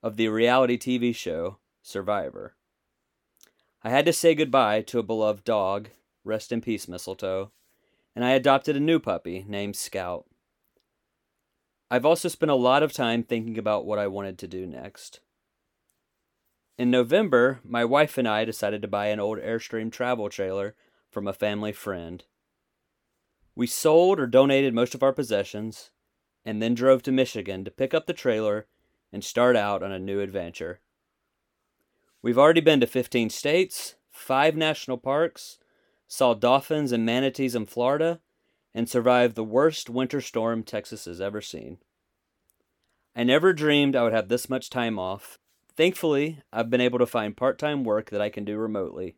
of the reality TV show Survivor. I had to say goodbye to a beloved dog, Rest in Peace, Mistletoe, and I adopted a new puppy named Scout. I've also spent a lot of time thinking about what I wanted to do next. In November, my wife and I decided to buy an old Airstream travel trailer from a family friend. We sold or donated most of our possessions and then drove to Michigan to pick up the trailer and start out on a new adventure. We've already been to 15 states, five national parks, saw dolphins and manatees in Florida, and survived the worst winter storm Texas has ever seen. I never dreamed I would have this much time off. Thankfully, I've been able to find part time work that I can do remotely.